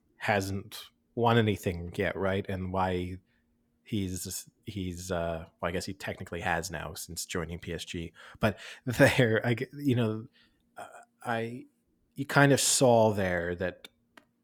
hasn't won anything yet, right? And why he's he's, uh, well, I guess he technically has now since joining PSG. But there, I, you know, I, you kind of saw there that